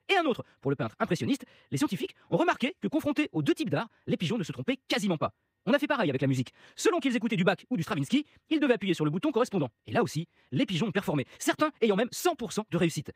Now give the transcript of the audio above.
Et un autre, pour le peintre impressionniste, les scientifiques ont remarqué que confrontés aux deux types d'art, les pigeons ne se trompaient quasiment pas. On a fait pareil avec la musique. Selon qu'ils écoutaient du Bach ou du Stravinsky, ils devaient appuyer sur le bouton correspondant. Et là aussi, les pigeons ont performé, certains ayant même 100% de réussite.